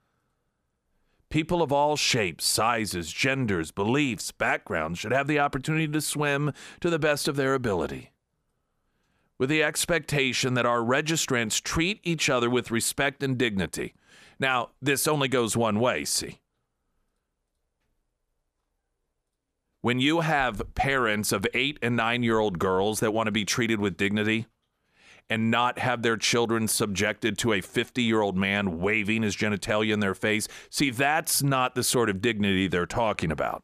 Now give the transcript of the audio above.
People of all shapes, sizes, genders, beliefs, backgrounds should have the opportunity to swim to the best of their ability. With the expectation that our registrants treat each other with respect and dignity. Now, this only goes one way, see? When you have parents of eight and nine year old girls that want to be treated with dignity, and not have their children subjected to a 50 year old man waving his genitalia in their face. See, that's not the sort of dignity they're talking about.